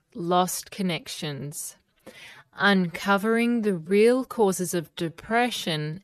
Lost Connections, uncovering the real causes of depression